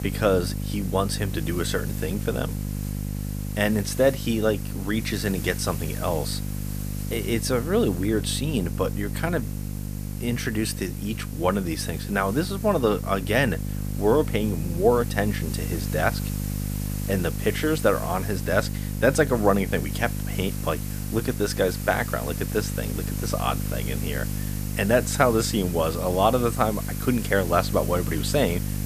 because he wants him to do a certain thing for them. And instead he like reaches in and gets something else. It's a really weird scene, but you're kind of introduced to each one of these things. Now this is one of the again, we're paying more attention to his desk and the pictures that are on his desk. That's like a running thing. We kept paint, like look at this guy's background. Look at this thing. Look at this odd thing in here. And that's how this scene was a lot of the time. I couldn't care less about what everybody was saying